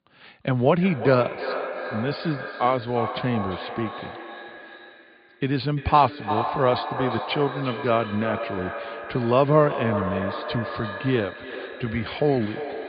And what he does. And this is Oswald Chambers speaking. It is impossible for us to be the children of God naturally, to love our enemies, to forgive, to be holy,